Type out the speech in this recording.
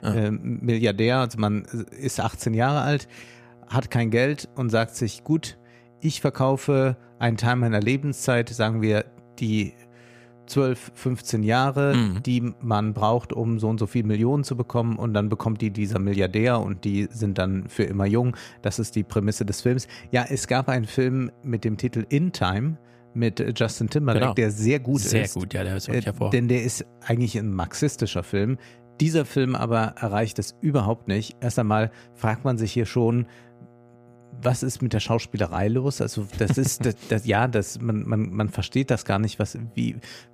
mhm. Milliardär, also man ist 18 Jahre alt, hat kein Geld und sagt sich gut, ich verkaufe einen Teil meiner Lebenszeit, sagen wir die 12 15 Jahre, mhm. die man braucht, um so und so viel Millionen zu bekommen und dann bekommt die dieser Milliardär und die sind dann für immer jung, das ist die Prämisse des Films. Ja, es gab einen Film mit dem Titel In Time mit Justin Timberlake, genau. der sehr gut sehr ist. Sehr gut, ja, der ist wirklich hervorragend. Denn der ist eigentlich ein marxistischer Film. Dieser Film aber erreicht das überhaupt nicht. Erst einmal fragt man sich hier schon, was ist mit der Schauspielerei los? Also das ist das, das, ja, das, man, man man versteht das gar nicht, was wie,